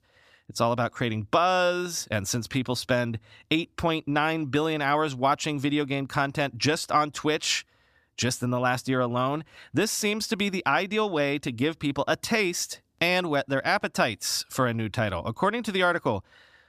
it's all about creating buzz, and since people spend 8.9 billion hours watching video game content just on Twitch, just in the last year alone, this seems to be the ideal way to give people a taste and whet their appetites for a new title. According to the article,